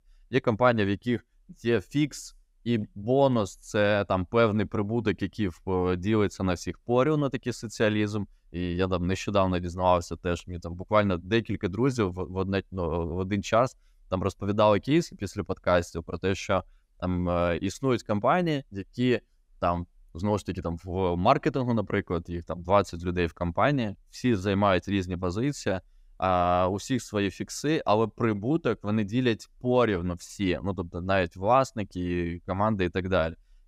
Є компанії, в яких є фікс і бонус це там певний прибуток, який ділиться на всіх порів на такий соціалізм. І я там нещодавно дізнавався, теж мені там буквально декілька друзів в, одне, в один час. Там розповідали кейс після подкастів про те, що там е, існують компанії, які там знову ж таки там в маркетингу, наприклад, їх там 20 людей в компанії, всі займають різні позиції, е, усіх свої фікси, але прибуток вони ділять порівно всі, ну тобто, навіть власники, команди і так